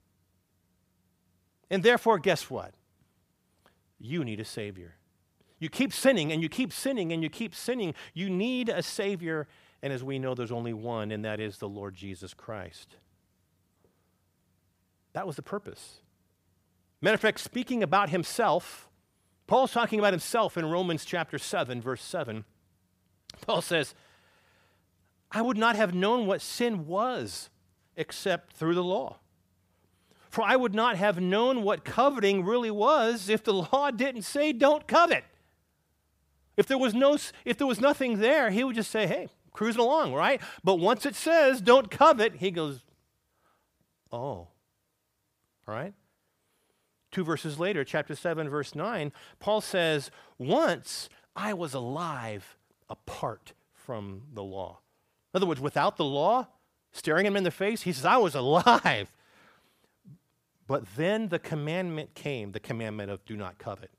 And therefore, guess what? You need a Savior. You keep sinning and you keep sinning and you keep sinning. You need a Savior. And as we know, there's only one, and that is the Lord Jesus Christ. That was the purpose. Matter of fact, speaking about himself, Paul's talking about himself in Romans chapter 7, verse 7. Paul says, I would not have known what sin was except through the law. For I would not have known what coveting really was if the law didn't say, don't covet. If there, was no, if there was nothing there, he would just say, hey, cruising along, right? But once it says, don't covet, he goes, oh, all right? Two verses later, chapter 7, verse 9, Paul says, once I was alive apart from the law. In other words, without the law staring him in the face, he says, I was alive. But then the commandment came the commandment of do not covet.